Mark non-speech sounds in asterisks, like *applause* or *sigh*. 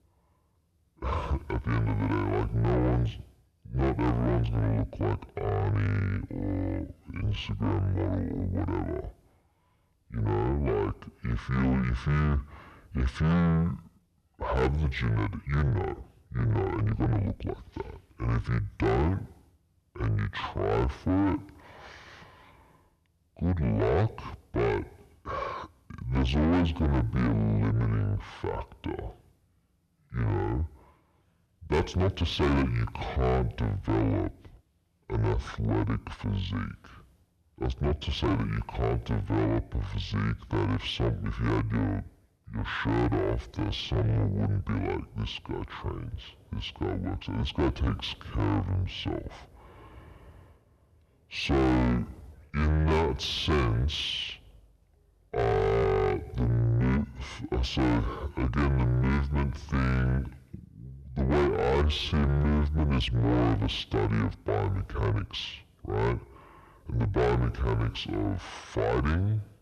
*laughs* at the end of the day like no one's not everyone's going to look like arnie or instagram model or whatever you know like if you if you if you have the genetic you know you know and you're going to look like that and if you don't and you try for it good luck but there's always going to be a limiting factor you know that's not to say that you can't develop an athletic physique. That's not to say that you can't develop a physique that, if some, if you had your, your shirt off, that someone wouldn't be like, "This guy trains. This guy works This guy takes care of himself." So, in that sense, uh, the move. So again, the movement thing, the way I see movement is more of a study of biomechanics, right? And the biomechanics of fighting